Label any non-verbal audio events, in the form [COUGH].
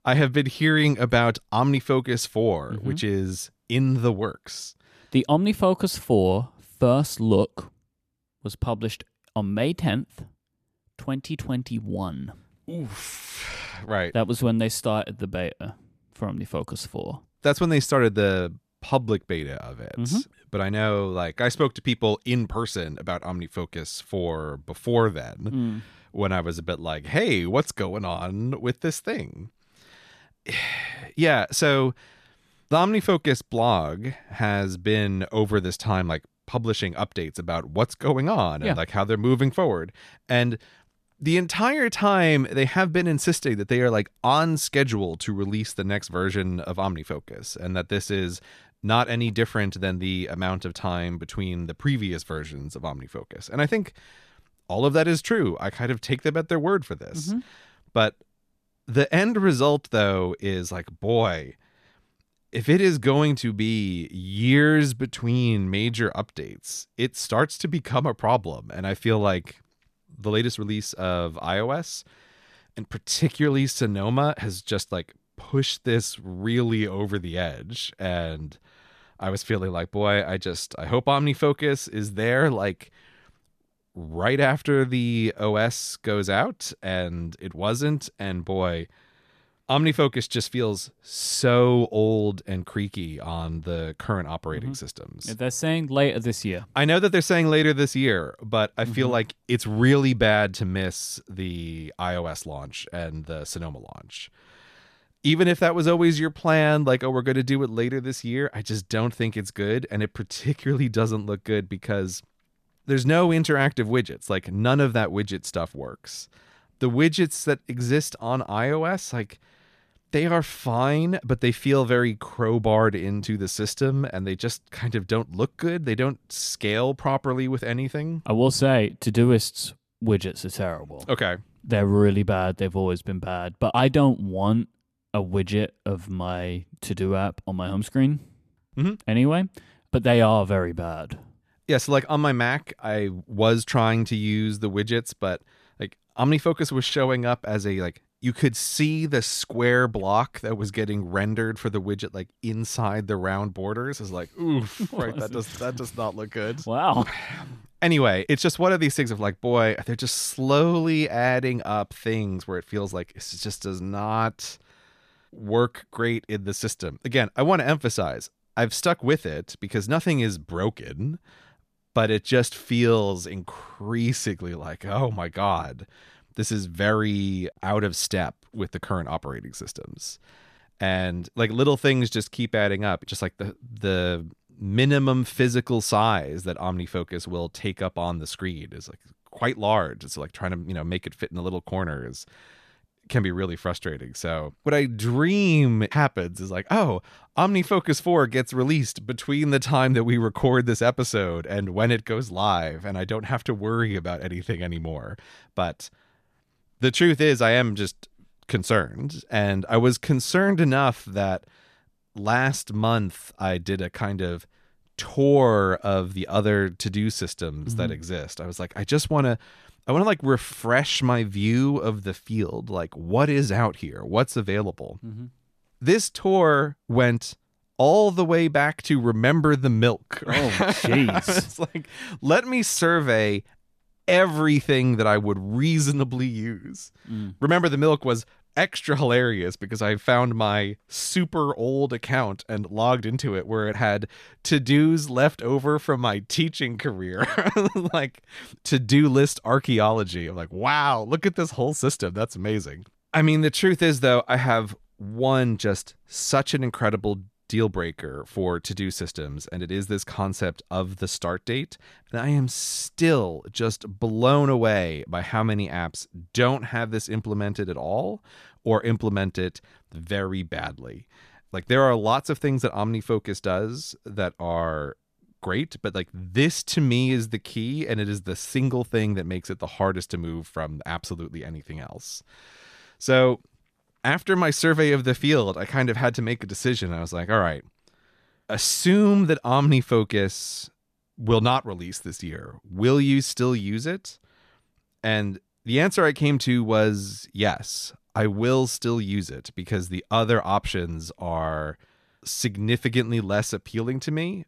I have been hearing about OmniFocus Four, mm-hmm. which is in the works. The Omnifocus 4 first look was published on May 10th, 2021. Oof. Right. That was when they started the beta for Omnifocus 4. That's when they started the public beta of it. Mm-hmm. But I know, like, I spoke to people in person about Omnifocus 4 before then, mm. when I was a bit like, hey, what's going on with this thing? [SIGHS] yeah. So the omnifocus blog has been over this time like publishing updates about what's going on yeah. and like how they're moving forward and the entire time they have been insisting that they are like on schedule to release the next version of omnifocus and that this is not any different than the amount of time between the previous versions of omnifocus and i think all of that is true i kind of take them at their word for this mm-hmm. but the end result though is like boy if it is going to be years between major updates, it starts to become a problem. And I feel like the latest release of iOS, and particularly Sonoma, has just like pushed this really over the edge. And I was feeling like, boy, I just, I hope OmniFocus is there like right after the OS goes out, and it wasn't. And boy, OmniFocus just feels so old and creaky on the current operating mm-hmm. systems. They're saying later this year. I know that they're saying later this year, but I mm-hmm. feel like it's really bad to miss the iOS launch and the Sonoma launch. Even if that was always your plan, like, oh, we're going to do it later this year, I just don't think it's good. And it particularly doesn't look good because there's no interactive widgets. Like, none of that widget stuff works. The widgets that exist on iOS, like, they are fine but they feel very crowbarred into the system and they just kind of don't look good they don't scale properly with anything i will say to doists widgets are terrible okay they're really bad they've always been bad but i don't want a widget of my to do app on my home screen mm-hmm. anyway but they are very bad yeah so like on my mac i was trying to use the widgets but like omnifocus was showing up as a like you could see the square block that was getting rendered for the widget like inside the round borders is like, oof, right, that it? does that does not look good. [LAUGHS] wow. Anyway, it's just one of these things of like, boy, they're just slowly adding up things where it feels like it just does not work great in the system. Again, I want to emphasize, I've stuck with it because nothing is broken, but it just feels increasingly like, oh my God. This is very out of step with the current operating systems. and like little things just keep adding up. just like the the minimum physical size that Omnifocus will take up on the screen is like quite large. It's like trying to you know make it fit in the little corners can be really frustrating. So what I dream happens is like, oh, Omnifocus four gets released between the time that we record this episode and when it goes live. and I don't have to worry about anything anymore. but the truth is I am just concerned and I was concerned enough that last month I did a kind of tour of the other to-do systems mm-hmm. that exist. I was like I just want to I want to like refresh my view of the field, like what is out here? What's available? Mm-hmm. This tour went all the way back to remember the milk. Oh jeez. It's [LAUGHS] like let me survey everything that i would reasonably use mm. remember the milk was extra hilarious because i found my super old account and logged into it where it had to-dos left over from my teaching career [LAUGHS] like to-do list archaeology of like wow look at this whole system that's amazing i mean the truth is though i have one just such an incredible deal breaker for to-do systems and it is this concept of the start date and i am still just blown away by how many apps don't have this implemented at all or implement it very badly like there are lots of things that omnifocus does that are great but like this to me is the key and it is the single thing that makes it the hardest to move from absolutely anything else so after my survey of the field, I kind of had to make a decision. I was like, all right, assume that OmniFocus will not release this year. Will you still use it? And the answer I came to was yes, I will still use it because the other options are significantly less appealing to me.